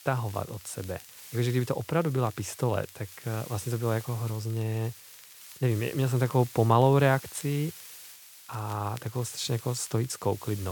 od sebe, jakože kdyby to opravdu byla pistole, tak vlastně to bylo jako hrozně, nevím, měl jsem takovou pomalou reakci a takovou strašně jako stojickou